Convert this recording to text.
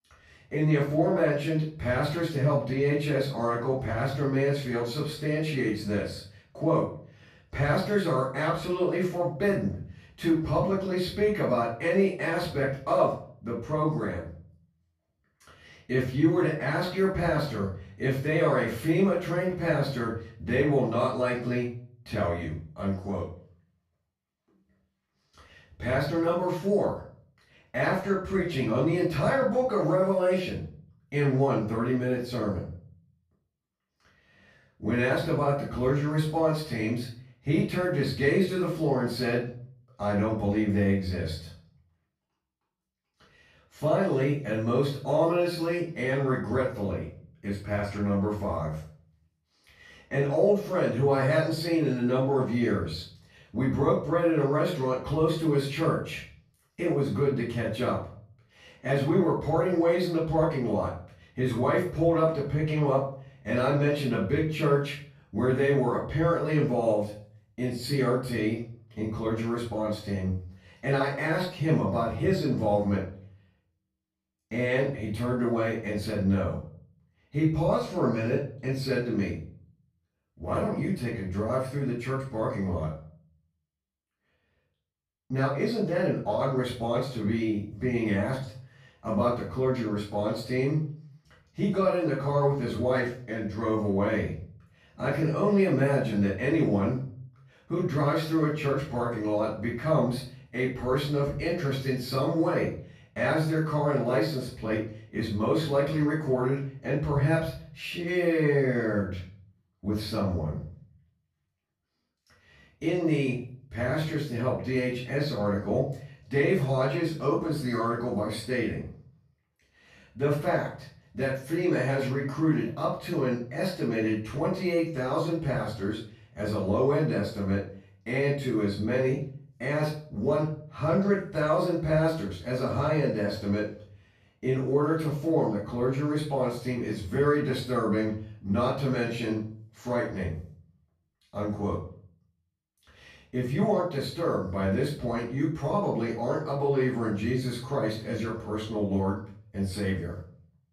In the aforementioned Pastors to Help DHS article, Pastor Mansfield substantiates this. Quote, Pastors are absolutely forbidden to publicly speak about any aspect of the program. If you were to ask your pastor if they are a FEMA trained pastor, they will not likely tell you. Unquote. "Pastor number 4. After preaching on the entire book of Revelation in one 30-minute sermon. When asked about the closure response teams, he turned his gaze to the floor and said, I don't believe they exist. Finally, and most ominously and regretfully, is Pastor Number Five. An old friend who I hadn't seen in a number of years. We broke bread at a restaurant close to his church. It was good to catch up. As we were parting ways in the parking lot, his wife pulled up to pick him up, and I mentioned a big church where they were apparently involved in CRT in clergy response team and I asked him about his involvement and he turned away and said no he paused for a minute and said to me why don't you take a drive through the church parking lot now isn't that an odd response to be being asked about the clergy response team he got in the car with his wife and drove away i can only imagine that anyone who drives through a church parking lot becomes a person of interest in some way as their car and license plate is most likely recorded and perhaps shared with someone. In the Pastors to Help DHS article, Dave Hodges opens the article by stating The fact. That FEMA has recruited up to an estimated 28,000 pastors as a low end estimate and to as many as 100,000 pastors as a high end estimate in order to form the clergy response team is very disturbing, not to mention frightening. Unquote. If you aren't disturbed by this point, you probably aren't a believer in Jesus Christ as your personal Lord and Savior